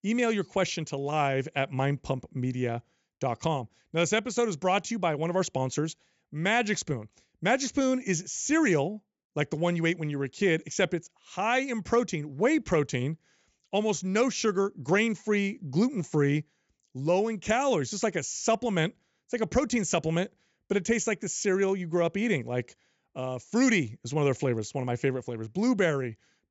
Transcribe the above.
email your question to live at mindpumpmedia.com. Now, this episode is brought to you by one of our sponsors, Magic Spoon. Magic Spoon is cereal, like the one you ate when you were a kid, except it's high in protein, whey protein, almost no sugar, grain free, gluten free, low in calories, just like a supplement. It's like a protein supplement, but it tastes like the cereal you grew up eating. Like uh, fruity is one of their flavors. It's one of my favorite flavors. Blueberry,